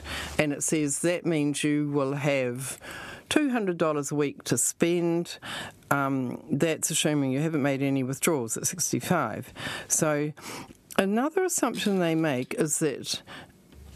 and it says that means you will have two hundred dollars a week to spend. Um, that's assuming you haven't made any withdrawals at sixty five. So, another assumption they make is that